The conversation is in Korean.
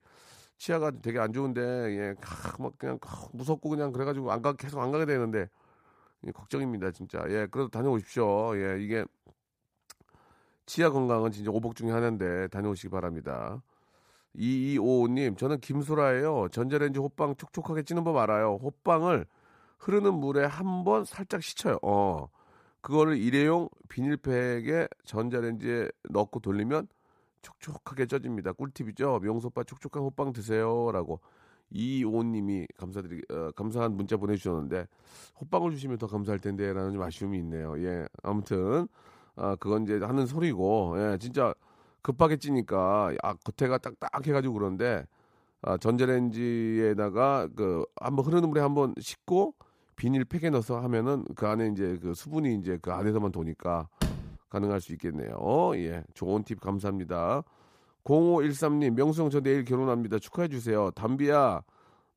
치아가 되게 안 좋은데, 예. 아, 막, 그냥, 아, 무섭고, 그냥, 그래가지고, 안 가, 계속 안 가게 되는데, 예, 걱정입니다, 진짜. 예. 그래도 다녀오십시오. 예. 이게, 치아 건강은 진짜 오복 중에 하나인데, 다녀오시기 바랍니다. 2255님, 저는 김소라예요 전자렌지 호빵 촉촉하게 찌는 법 알아요. 호빵을 흐르는 물에 한번 살짝 씻어요. 어. 그거를 일회용 비닐팩에 전자렌지에 넣고 돌리면 촉촉하게 쪄집니다. 꿀팁이죠. 명소빠 촉촉한 호빵 드세요. 라고 2255님이 감사드리 어, 감사한 문자 보내주셨는데, 호빵을 주시면 더 감사할 텐데라는 좀 아쉬움이 있네요. 예. 아무튼, 어, 그건 이제 하는 소리고, 예. 진짜. 급하게 찌니까 아 겉에가 딱딱해가지고 그런데 아 전자레인지에다가 그 한번 흐르는 물에 한번 씻고 비닐팩에 넣어서 하면은 그 안에 이제 그 수분이 이제 그 안에서만 도니까 가능할 수 있겠네요. 어? 예, 좋은 팁 감사합니다. 0513님 명수 형저 내일 결혼합니다. 축하해 주세요. 담비야